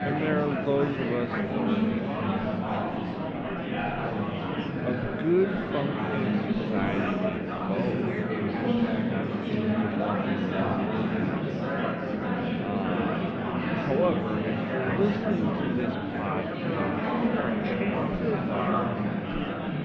and there are those of us that are leaders a good functioning society needs both and there's nothing wrong with that um, however if you're listening to this podcast there are chances are